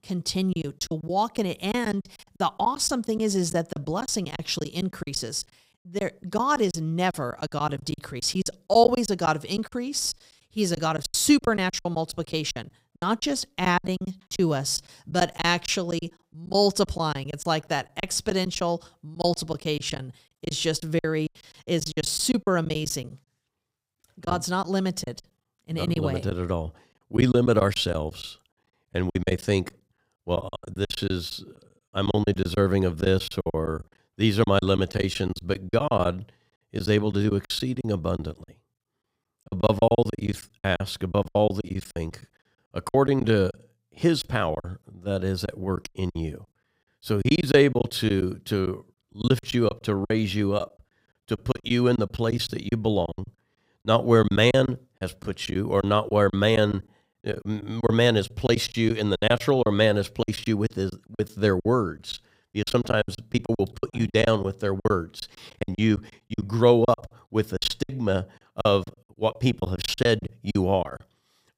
continue to walk in it and the awesome thing is is that the blessing actually increases there God is never a god of decrease he's always a god of increase he's a god of supernatural multiplication not just adding to us but actually multiplying it's like that exponential multiplication is just very is just super amazing God's um, not limited in not any limited way at all we limit ourselves. And we may think, well, this is, I'm only deserving of this, or these are my limitations. But God is able to do exceeding abundantly above all that you th- ask, above all that you think, according to his power that is at work in you. So he's able to, to lift you up, to raise you up, to put you in the place that you belong, not where man has put you, or not where man. Where man has placed you in the natural, or man has placed you with his with their words, because sometimes people will put you down with their words, and you you grow up with the stigma of what people have said you are,